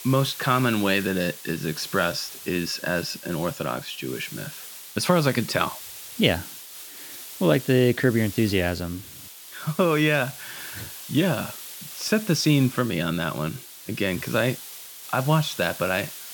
most common way that it is expressed is as an Orthodox Jewish myth, as far as I can tell. Yeah. Well, like the Curb Your Enthusiasm. Oh, yeah. Yeah. Set the scene for me on that one again, because I, I've watched that, but I...